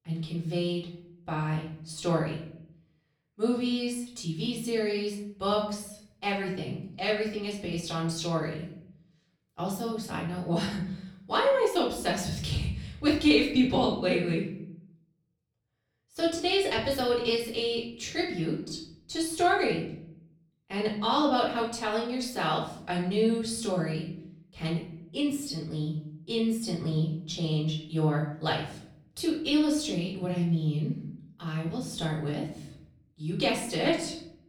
and conveyed by story movies, TV series, books, everything. Everything is based on story. Also, side note, why, why am I so obsessed with cave, with cave people lately? So today's episode is a tribute to story and all about how telling yourself a new story can instantly instantly change your life. To illustrate what I mean, I will start with you guessed it,